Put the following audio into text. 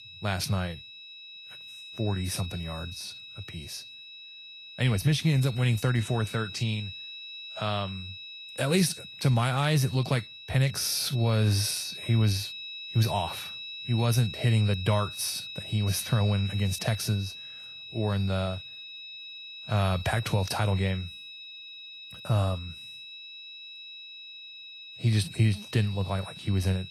last night at 40 something yards apiece. Anyways, Michigan ends up winning 34 um, 13. At least to my eyes, it looked like. Penix was he was he was off. He wasn't hitting the darts that he was throwing against Texas or in the uh, Pac-12 title game. Um, he just he just didn't look like like he was in it.